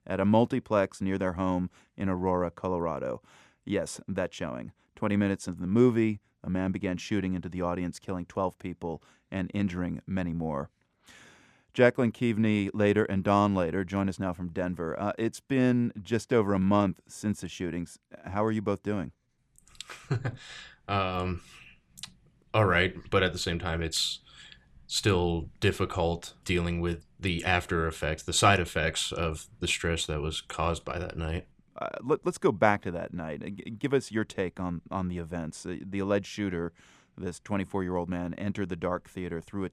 at a multiplex near their home in Aurora, Colorado. Yes, that showing. 20 minutes into the movie, a man began shooting into the audience, killing 12 people and injuring many more. Jacqueline Keevney later and Don later join us now from Denver. Uh, it's been just over a month since the shootings. How are you both doing? um, all right. But at the same time, it's still difficult dealing with the after effects, the side effects of the stress that was caused by that night. Uh, let, let's go back to that night. Give us your take on on the events. The alleged shooter, this 24 year old man, entered the dark theater through a